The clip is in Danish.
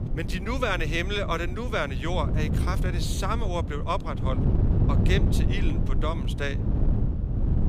Men de nuværende himle og den nuværende jord er i kraft af det samme ord blevet opretholdt og gemt til ilden på dommens dag,